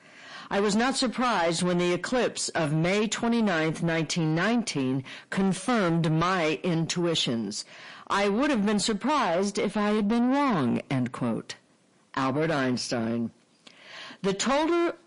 I was not surprised when the eclipse of May 29, 1919, confirmed my intuitions. I would have been surprised if I had been wrong. End quote. Albert Einstein.